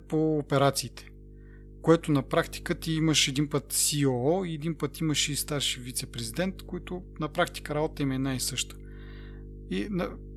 по операциите, което на практика ти имаш един път СИО и един път имаш и старши вице-президент, който на практика работа им е най-съща. И, и